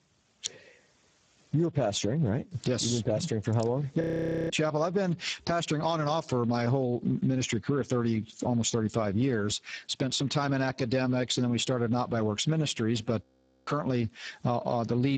you were pastoring right yes you've been pastoring for how long yep creek chapel i've been pastoring on and off for my whole ministry career 30 almost 35 years spent some time in academics and then we started not by works ministries but currently uh, uh, the